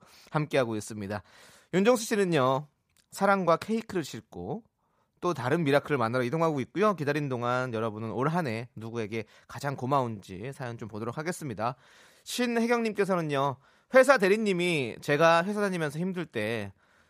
함께하고 있습니다. 윤정수 씨는요. 사랑과 케이크를 싣고 또 다른 미라클을 만나러 이동하고 있고요. 기다리는 동안 여러분은 올한해 누구에게 가장 고마운지 사연 좀 보도록 하겠습니다. 신혜경 님께서는요. 회사 대리님이 제가 회사 다니면서 힘들 때